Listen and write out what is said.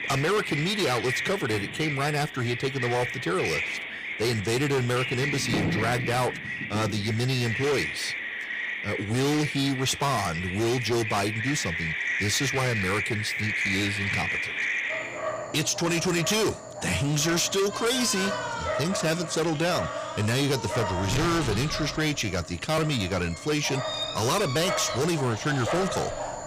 American media outlets covered it. It came right after he had taken them off the terror list. They invaded an American embassy and dragged out uh, the Yemeni employees. Uh, will he respond? Will Joe Biden do something? This is why Americans think he is incompetent. It's 2022. Things are still crazy. Things haven't settled down. And now you got the Federal Reserve and interest rates, you got the economy, you got inflation. A lot of banks won't even return your phone call.